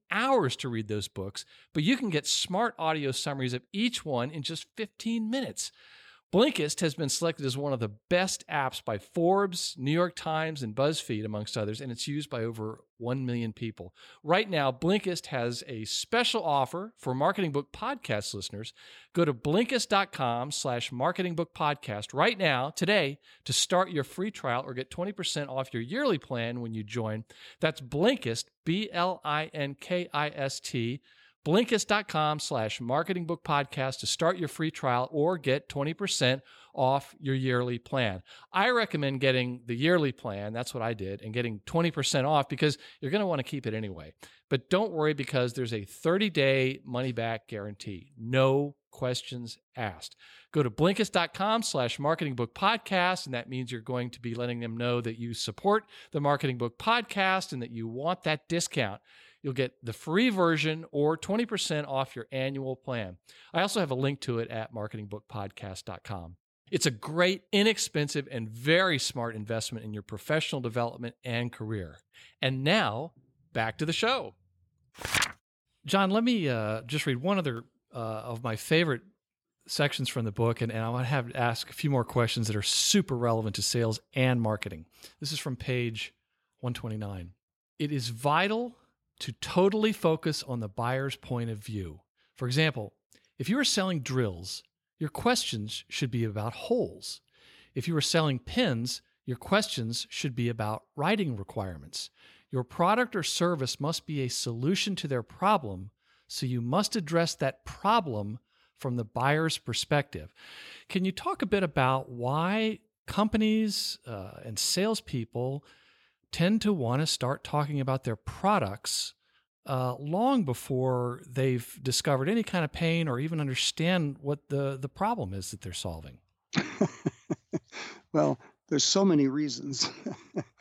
hours to read those books but you can get smart audio summaries of each one in just 15 minutes blinkist has been selected as one of the best apps by forbes new york times and buzzfeed amongst others and it's used by over 1 million people right now blinkist has a special offer for marketing book podcast listeners go to blinkist.com slash marketing book podcast right now today to start your free trial or get 20% off your yearly plan when you join that's blinkist b-l-i-n-k-i-s-t Blinkist.com/slash/marketingbookpodcast to start your free trial or get twenty percent off your yearly plan. I recommend getting the yearly plan. That's what I did, and getting twenty percent off because you're going to want to keep it anyway. But don't worry because there's a thirty day money back guarantee. No questions asked go to com slash marketing book podcast and that means you're going to be letting them know that you support the marketing book podcast and that you want that discount you'll get the free version or 20% off your annual plan i also have a link to it at marketingbookpodcast.com it's a great inexpensive and very smart investment in your professional development and career and now back to the show john let me uh, just read one other uh, of my favorite sections from the book, and I want to have ask a few more questions that are super relevant to sales and marketing. This is from page 129. It is vital to totally focus on the buyer's point of view. For example, if you are selling drills, your questions should be about holes. If you are selling pins, your questions should be about writing requirements. Your product or service must be a solution to their problem. So you must address that problem from the buyer's perspective. Can you talk a bit about why companies uh, and salespeople tend to want to start talking about their products uh, long before they've discovered any kind of pain or even understand what the, the problem is that they're solving?: Well, there's so many reasons.